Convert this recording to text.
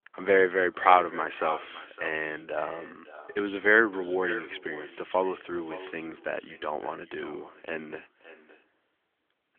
i'm very very proud of myself and um it was a very rewarding experience to follow through with things that you don't want to do and